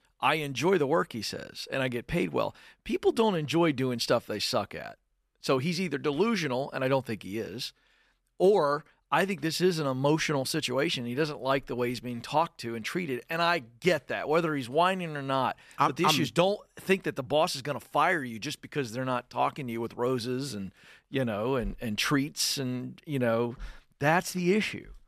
I enjoy the work he says, and I get paid well. People don't enjoy doing stuff they suck at. So he's either delusional, and I don't think he is, or I think this is an emotional situation. He doesn't like the way he's being talked to and treated, and I get that, whether he's whining or not. But I'm, the issues I'm, don't think that the boss is going to fire you just because they're not talking to you with roses and, you know, and, and treats and, you know. That's the issue.